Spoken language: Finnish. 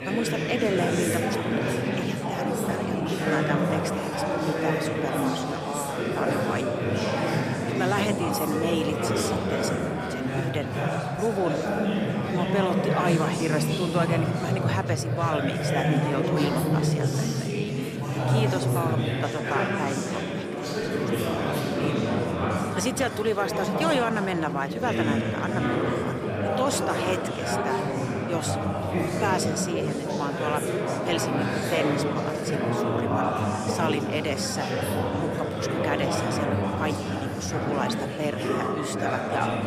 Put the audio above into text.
mä muistan edelleen, miltä musta tuntui. Mä heti, että eihän tämä niinku, on ihan tyhmää tämä mun teksti, eihän tässä tule mitään ja supermarsuja. tämä on niinku aivan nyt. Sitten mä lähetin sen mailitse sitten sen, sen yhden luvun. Mua pelotti aivan hirveästi. Tuntui oikein, mähän niin, kuin, niin kuin häpesin valmiiksi sitä, että nyt ne joutuu ilmoittaa sieltä, että ei. Että kiitos Paula, mutta tota, tämä ei nyt ollut ehkä ihan semmoista, mitä me haluttiin. Ja sitten sieltä tuli vastaus, että joo joo, anna mennä vaan, että hyvältä näyttää, anna mennä vaan. Niin tosta hetkestä, jos pääsen siihen, että mä oon tuolla Helsingin kun tennispalatsin suurimman salin edessä kukkapuska kädessä ja siellä on kaikki niin sukulaista, perhe ja ystävät ja